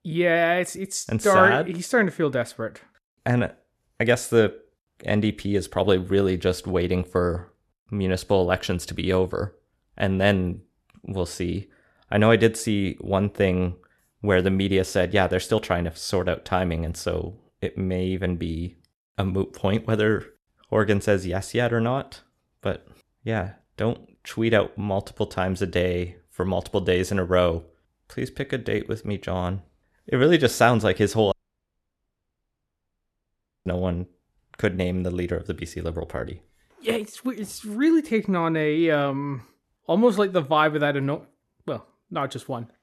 Yeah, it's it's and dar- sad. He's starting to feel desperate, and. Uh, I guess the NDP is probably really just waiting for municipal elections to be over. And then we'll see. I know I did see one thing where the media said, yeah, they're still trying to sort out timing. And so it may even be a moot point whether Oregon says yes yet or not. But yeah, don't tweet out multiple times a day for multiple days in a row. Please pick a date with me, John. It really just sounds like his whole no one could name the leader of the BC Liberal Party. Yeah, it's, it's really taken on a, um, almost like the vibe of that annoying, well, not just one,